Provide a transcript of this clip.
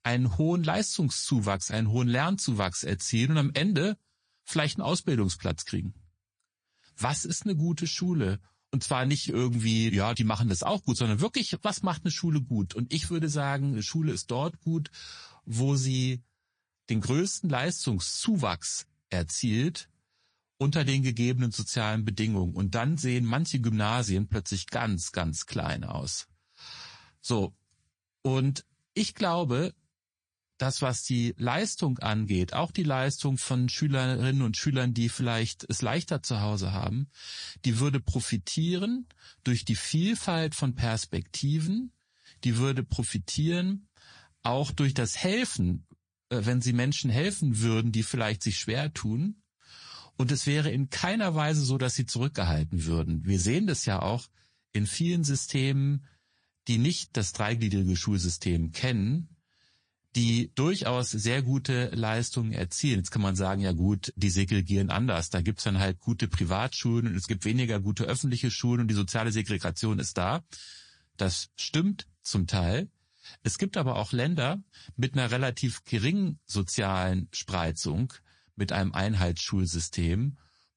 einen hohen Leistungszuwachs, einen hohen Lernzuwachs erzielen und am Ende vielleicht einen Ausbildungsplatz kriegen? Was ist eine gute Schule? Und zwar nicht irgendwie, ja, die machen das auch gut, sondern wirklich, was macht eine Schule gut? Und ich würde sagen, eine Schule ist dort gut, wo sie den größten Leistungszuwachs erzielt unter den gegebenen sozialen Bedingungen. Und dann sehen manche Gymnasien plötzlich ganz, ganz klein aus. So. Und ich glaube, dass was die Leistung angeht, auch die Leistung von Schülerinnen und Schülern, die vielleicht es leichter zu Hause haben, die würde profitieren durch die Vielfalt von Perspektiven, die würde profitieren auch durch das Helfen wenn sie Menschen helfen würden, die vielleicht sich schwer tun. Und es wäre in keiner Weise so, dass sie zurückgehalten würden. Wir sehen das ja auch in vielen Systemen, die nicht das dreigliedrige Schulsystem kennen, die durchaus sehr gute Leistungen erzielen. Jetzt kann man sagen, ja gut, die segregieren anders. Da gibt es dann halt gute Privatschulen und es gibt weniger gute öffentliche Schulen und die soziale Segregation ist da. Das stimmt zum Teil. Es gibt aber auch Länder mit einer relativ geringen sozialen Spreizung, mit einem Einheitsschulsystem,